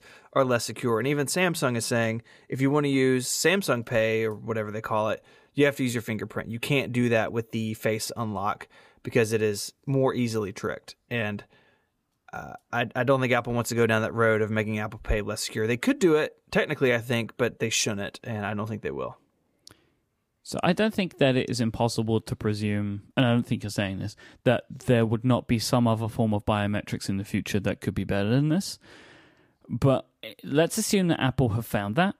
are less secure. And even Samsung is saying, if you want to use Samsung Pay or whatever they call it, you have to use your fingerprint. You can't do that with the face unlock because it is more easily tricked. And uh, I, I don't think Apple wants to go down that road of making Apple Pay less secure. They could do it technically, I think, but they shouldn't, and I don't think they will. So I don't think that it is impossible to presume. And I don't think you're saying this that there would not be some other form of biometrics in the future that could be better than this. But let's assume that Apple have found that.